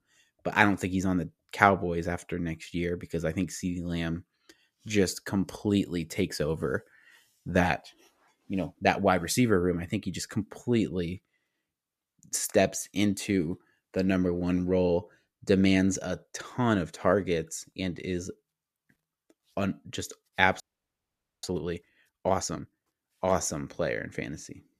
But I don't think he's on the Cowboys after next year because I think CeeDee Lamb just completely takes over that, you know, that wide receiver room. I think he just completely steps into the number 1 role, demands a ton of targets and is just absolutely awesome. Awesome player in fantasy.